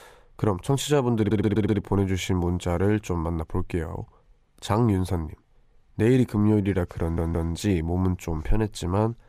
그럼 청취자분들이 보내주신 문자를 좀 만나볼게요. 장윤선님 내일이 금요일이라 그런지 몸은 좀 편했지만